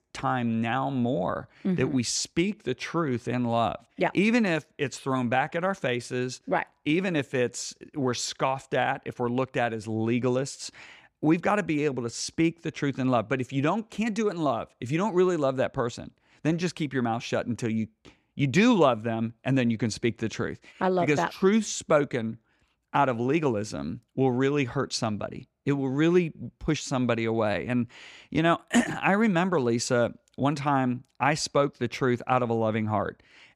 time now more mm-hmm. that we speak the truth in love yeah. even if it's thrown back at our faces right even if it's we're scoffed at if we're looked at as legalists we've got to be able to speak the truth in love but if you don't can't do it in love if you don't really love that person then just keep your mouth shut until you you do love them, and then you can speak the truth. I love because that because truth spoken out of legalism will really hurt somebody. It will really push somebody away. And you know, I remember Lisa one time I spoke the truth out of a loving heart,